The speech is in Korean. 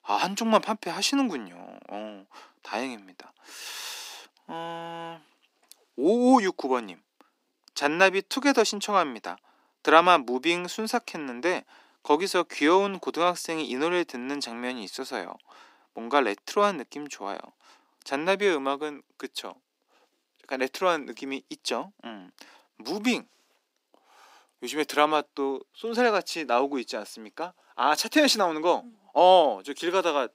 아, 한 쪽만 판패 하시는군요. 어, 다행입니다. 음, 5569번님. 잔나비 두개더 신청합니다. 드라마 무빙 순삭했는데, 거기서 귀여운 고등학생이 이노를 듣는 장면이 있어서요. 뭔가 레트로한 느낌 좋아요. 잔나비 의 음악은 그쵸. 약간 레트로한 느낌이 있죠. 음. 무빙. 요즘에 드라마 또 손사래 같이 나오고 있지 않습니까? 아 차태현 씨 나오는 거어저길 응. 가다가